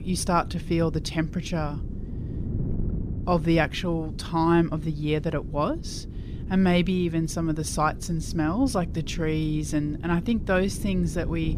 you start to feel the temperature of the actual time of the year that it was and maybe even some of the sights and smells like the trees and, and i think those things that we